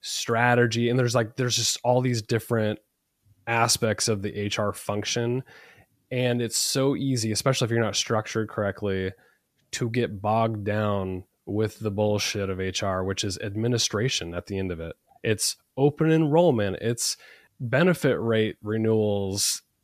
strategy, and there's like there's just all these different aspects of the HR function, and it's so easy, especially if you're not structured correctly, to get bogged down with the bullshit of HR which is administration at the end of it it's open enrollment it's benefit rate renewals